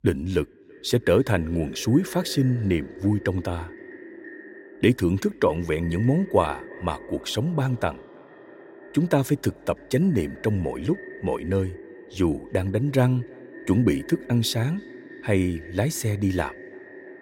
định lực sẽ trở thành nguồn suối phát sinh niềm vui trong ta để thưởng thức trọn vẹn những món quà mà cuộc sống ban tặng chúng ta phải thực tập chánh niệm trong mọi lúc mọi nơi dù đang đánh răng chuẩn bị thức ăn sáng hay lái xe đi làm